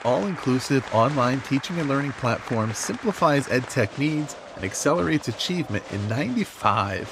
all-inclusive online teaching and learning platform simplifies ed tech needs and accelerates achievement in 95